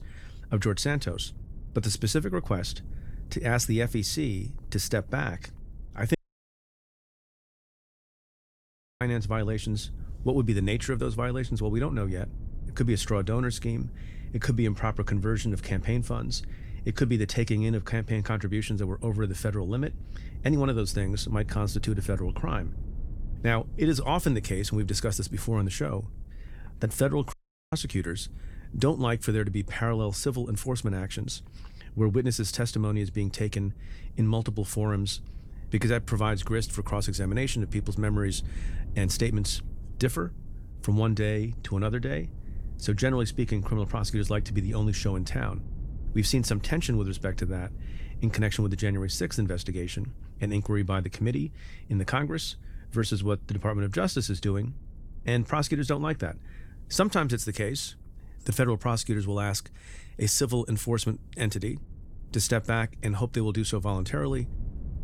of George Santos, but the specific request to ask the FEC to step back, I think, finance violations. What would be the nature of those violations? Well, we don't know yet. It could be a straw donor scheme, it could be improper conversion of campaign funds. It could be the taking in of campaign contributions that were over the federal limit. Any one of those things might constitute a federal crime. Now, it is often the case, and we've discussed this before on the show, that federal criminal prosecutors don't like for there to be parallel civil enforcement actions where witnesses' testimony is being taken in multiple forums because that provides grist for cross examination of people's memories and statements differ from one day to another day. So, generally speaking, criminal prosecutors like to be the only show in town. We've seen some tension with respect to that in connection with the January 6th investigation, an inquiry by the committee in the Congress versus what the Department of Justice is doing, and prosecutors don't like that. Sometimes it's the case that federal prosecutors will ask a civil enforcement entity to step back and hope they will do so voluntarily.